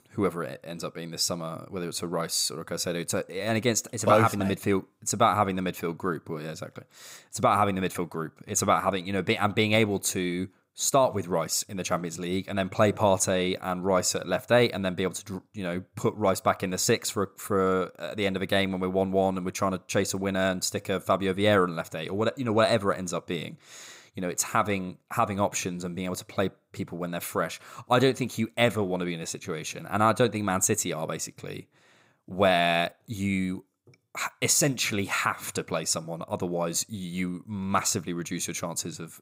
whoever it ends up being this summer, whether it's a Rice or a Caicedo. And against it's about Both, having mate. the midfield, it's about having the midfield group. Well, yeah, exactly. It's about having the midfield group. It's about having, you know, be, and being able to start with Rice in the Champions League and then play Partey and Rice at left eight and then be able to you know put Rice back in the six for for uh, at the end of a game when we're 1-1 and we're trying to chase a winner and stick a Fabio Vieira in left eight or whatever you know, whatever it ends up being you know it's having having options and being able to play people when they're fresh I don't think you ever want to be in a situation and I don't think Man City are basically where you Essentially have to play someone, otherwise you massively reduce your chances of,